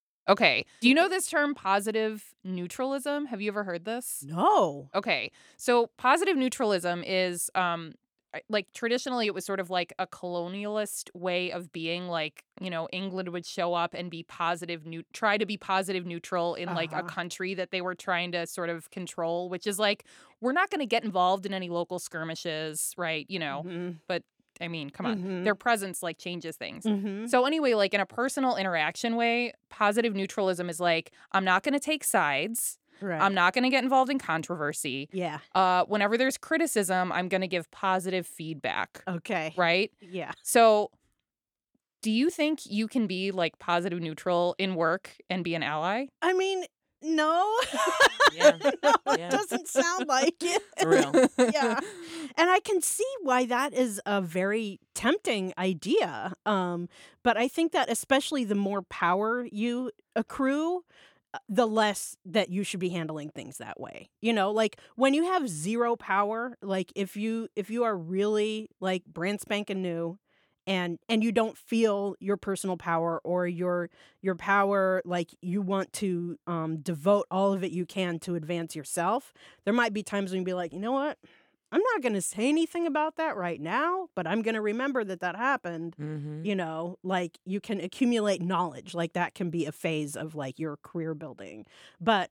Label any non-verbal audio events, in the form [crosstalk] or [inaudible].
okay do you know this term positive neutralism have you ever heard this no okay so positive neutralism is um like traditionally it was sort of like a colonialist way of being like you know england would show up and be positive new try to be positive neutral in like uh-huh. a country that they were trying to sort of control which is like we're not going to get involved in any local skirmishes right you know mm-hmm. but I mean, come on. Mm-hmm. Their presence like changes things. Mm-hmm. So anyway, like in a personal interaction way, positive neutralism is like I'm not going to take sides. Right. I'm not going to get involved in controversy. Yeah. Uh whenever there's criticism, I'm going to give positive feedback. Okay. Right? Yeah. So do you think you can be like positive neutral in work and be an ally? I mean, no. Yeah. [laughs] no yeah. it Doesn't sound like it. Real. [laughs] yeah. And I can see why that is a very tempting idea. Um, but I think that especially the more power you accrue, the less that you should be handling things that way. You know, like when you have zero power, like if you if you are really like brand spanking new, and and you don't feel your personal power or your your power like you want to um, devote all of it you can to advance yourself. There might be times when you be like, you know what, I'm not gonna say anything about that right now, but I'm gonna remember that that happened. Mm-hmm. You know, like you can accumulate knowledge like that can be a phase of like your career building. But